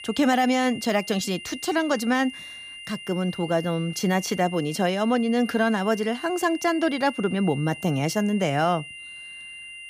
좋게 말하면 절약 정신이 투철한 거지만 가끔은 도가 좀 지나치다 보니 저희 어머니는 그런 아버지를 항상 짠돌이라 부르면 못마땅해 하셨는데요.